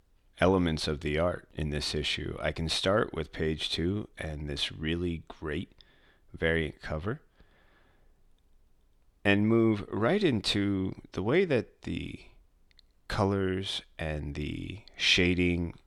elements of the art in this issue, I can start with page two and this really great variant cover and move right into the way that the Colors and the shading